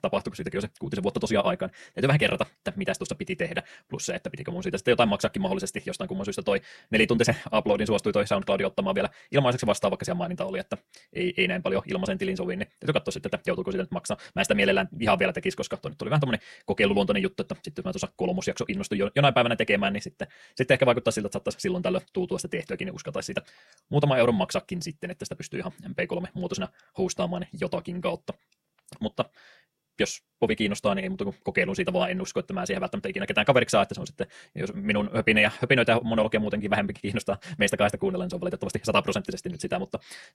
tapahtui, kun siitäkin on se kuutisen vuotta tosiaan aikaan. Täytyy vähän kerrata, että mitä tuossa piti tehdä, plus se, että pitikö mun siitä sitten jotain maksaakin mahdollisesti jostain kumman syystä toi nelituntisen uploadin suostui toi SoundCloudin ottamaan vielä ilmaiseksi vastaan, vaikka siellä maininta oli, että ei, ei, näin paljon ilmaisen tilin soviin, niin täytyy katsoa sitten, että joutuuko siitä nyt maksaa. Mä en sitä mielellään ihan vielä tekisi, koska tuo nyt oli vähän tuommoinen kokeiluluontoinen juttu, että sitten jos mä tuossa kolmosjakso innostuin jonain päivänä tekemään, niin sitten, sitten ehkä vaikuttaa siltä, että saattaisi silloin tällä tuutua sitä tehtyäkin ja niin uskaltaisi siitä muutama euro maksakin sitten, että sitä pystyy ihan MP3-muotoisena hostaamaan jotakin kautta. Mutta jos povi kiinnostaa, niin ei muuta kuin kokeilun siitä vaan en usko, että mä siihen välttämättä ikinä ketään kaveriksi saa, että se on sitten, jos minun ja höpinöitä ja monologia muutenkin vähempikin kiinnostaa meistä kaista kuunnella, niin se on valitettavasti sataprosenttisesti nyt sitä, mutta